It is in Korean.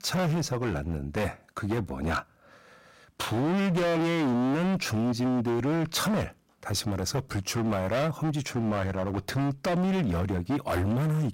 2차 해석을 났는데 그게 뭐냐. 불경에 있는 중진들을 쳐낼, 다시 말해서 불출마해라, 험지출마해라라고 등떠밀 여력이 얼마나